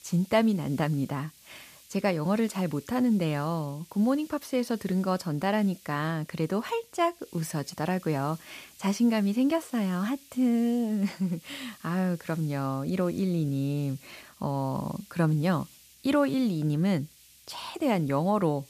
진땀이 난답니다. 제가 영어를 잘못 하는데요. 굿모닝 팝스에서 들은 거 전달하니까 그래도 활짝 웃어주더라고요. 자신감이 생겼어요. 하트. 아유, 그럼요. 1512님. 어, 그럼요. 1512님은 최대한 영어로